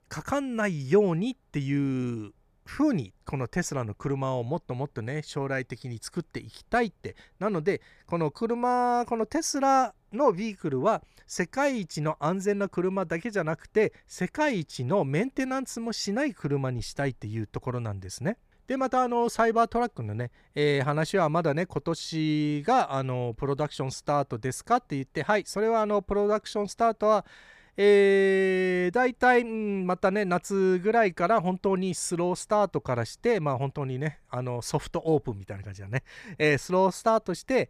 かかんないようにっていうふうにこのテスラの車をもっともっとね将来的に作っていきたいってなのでこの車このテスラのビークルは世界一の安全な車だけじゃなくて世界一のメンテナンスもしない車にしたいっていうところなんですねでまたあのサイバートラックのねえ話はまだね今年があのプロダクションスタートですかって言ってはいそれはあのプロダクションスタートはえー、大体、うん、またね、夏ぐらいから本当にスロースタートからして、まあ、本当にねあのソフトオープンみたいな感じだね、えー、スロースタートして